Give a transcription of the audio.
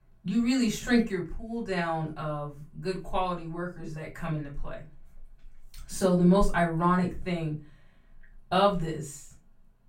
you really shrink your pool down of good quality workers that come into play so the most ironic thing of this